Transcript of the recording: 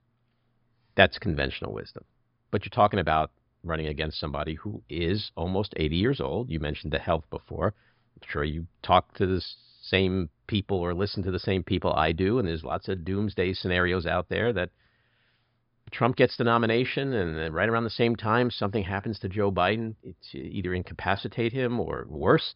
That's conventional wisdom. But you're talking about running against somebody who is almost 80 years old. You mentioned the health before. I'm sure, you talk to the same people or listen to the same people I do, and there's lots of doomsday scenarios out there that Trump gets the nomination, and then right around the same time, something happens to Joe Biden. It's either incapacitate him or worse.